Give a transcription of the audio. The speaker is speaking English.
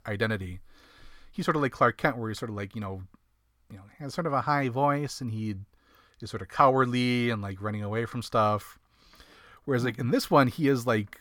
identity, he's sort of like Clark Kent where he's sort of like you know you know has sort of a high voice and he is sort of cowardly and like running away from stuff, whereas like in this one he is like